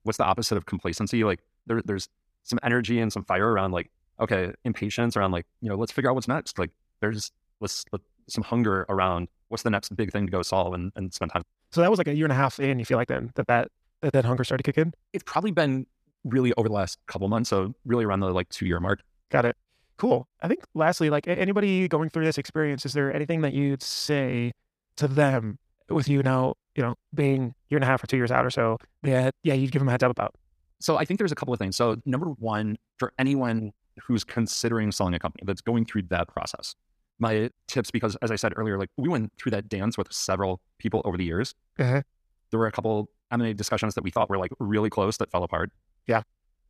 what's the opposite of complacency like there there's some energy and some fire around like okay impatience around like you know let's figure out what's next like there's let let's, some hunger around what's the next big thing to go solve and and spend time so that was like a year and a half in, you feel like then that, that that that hunger started to kick in? It's probably been really over the last couple of months. So, really around the like two year mark. Got it. Cool. I think, lastly, like a- anybody going through this experience, is there anything that you'd say to them with you now, you know, being year and a half or two years out or so that, yeah, you'd give them a heads up about? So I think there's a couple of things. So number one, for anyone who's considering selling a company that's going through that process, my tips, because as I said earlier, like we went through that dance with several people over the years. Uh-huh. There were a couple MA discussions that we thought were like really close that fell apart. Yeah.